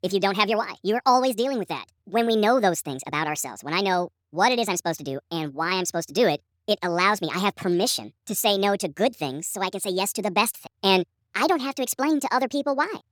if you don't have your why, you are always dealing with that. When we know those things about ourselves, when I know what it is I'm supposed to do and why I'm supposed to do it, it allows me. I have permission to say no to good things so I can say yes to the best thing. And I don't have to explain to other people why.